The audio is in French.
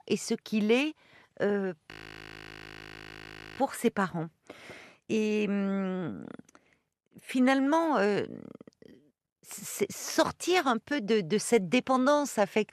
et ce qu'il est euh, pour ses parents. Et finalement euh, sortir un peu de, de cette dépendance